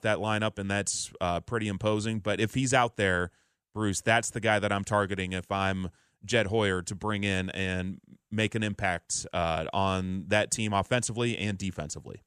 that lineup, and that's uh, pretty imposing. But if he's out there, Bruce, that's the guy that I'm targeting. If I'm jed hoyer to bring in and make an impact uh, on that team offensively and defensively